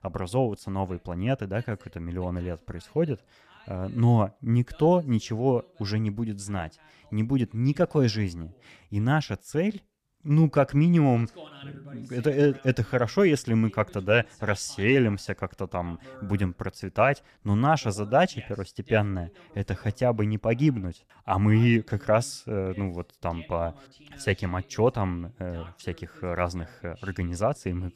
образовываться новые планеты, да, как это миллионы лет происходит, но никто ничего уже не будет знать, не будет никакой жизни. И наша цель ну, как минимум, это, это, это хорошо, если мы как-то, да, расселимся, как-то там будем процветать. Но наша задача первостепенная ⁇ это хотя бы не погибнуть. А мы как раз, ну, вот там по всяким отчетам всяких разных организаций, мы